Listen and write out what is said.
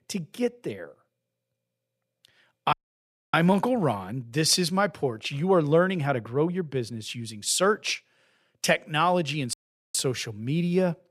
to get there. I'm Uncle Ron. This is my porch. You are learning how to grow your business using search, technology, and social media.